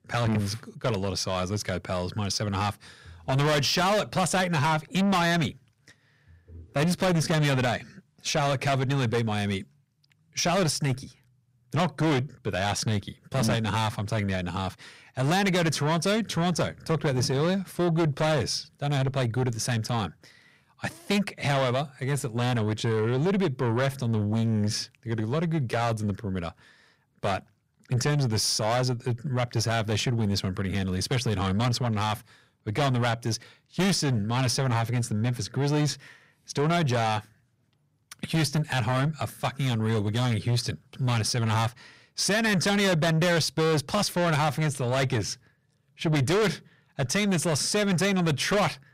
Pelicans oh. got a lot of size. Let's go, Pels. Minus minus seven and a half On the road, Charlotte plus plus eight and a half in Miami. They just played this game the other day. Charlotte covered, nearly beat Miami. Charlotte is sneaky. They're not good, but they are sneaky. Plus eight and a half. I'm taking the eight and a half. Atlanta go to Toronto. Toronto, talked about this earlier. Four good players. Don't know how to play good at the same time. I think, however, against Atlanta, which are a little bit bereft on the wings, they've got a lot of good guards in the perimeter. But in terms of the size that the Raptors have, they should win this one pretty handily, especially at home. Minus one and a half. We go on the Raptors. Houston, minus seven and a half against the Memphis Grizzlies. Still no jar. Houston at home are fucking unreal. We're going Houston, minus seven and a half. San Antonio, Bandera, Spurs, plus four and a half against the Lakers. Should we do it? A team that's lost 17 on the trot